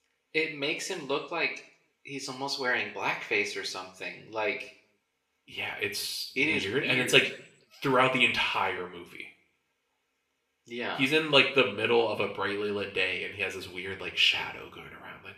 it makes him look like he's almost wearing blackface or something. Like, yeah, it's it weird, is weird, and it's like throughout the entire movie. Yeah, he's in like the middle of a brightly lit day, and he has this weird like shadow going around